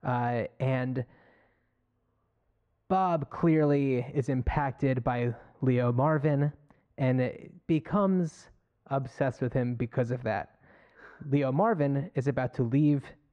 uh, and Bob clearly is impacted by Leo Marvin and it becomes obsessed with him because of that. Leo Marvin is about to leave